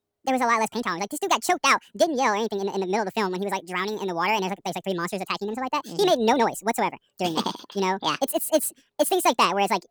there was a lot less pain tolerance. Like this dude got choked out, didn't yell or anything in the, in the middle of the film when he was like drowning in the water. And there's like there's like three monsters attacking him and stuff like that. Mm-hmm. He made no noise whatsoever during that. you know? Yeah. It's it's it's it's things like that where it's like